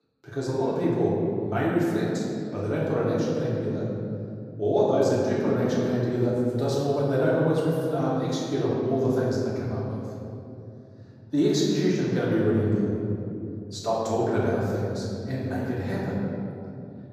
because a lot of people may reflect, but they don't put an action plan together. Or those that do put an action plan together doesn't always. They don't always ref, um, execute on all the things that they come up with. The execution is going to be really important. Stop talking about things and make it happen.